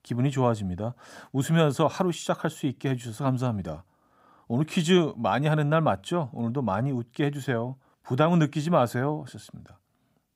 기분이 좋아집니다. 웃으면서 하루 시작할 수 있게 해주셔서 감사합니다. 오늘 퀴즈 많이 하는 날 맞죠? 오늘도 많이 웃게 해주세요. 부담은 느끼지 마세요. 하셨습니다.